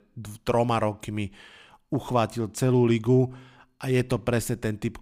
troma rokmi uchvátil celú ligu a je to presne ten typ